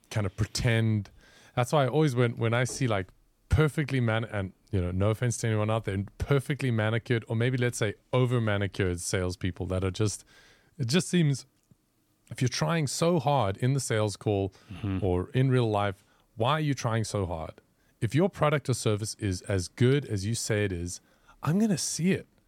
kind of pretend. That's why I always went when I see like perfectly man and you know, no offense to anyone out there, perfectly manicured or maybe let's say over manicured salespeople that are just it just seems if you're trying so hard in the sales call mm-hmm. or in real life why are you trying so hard if your product or service is as good as you say it is i'm gonna see it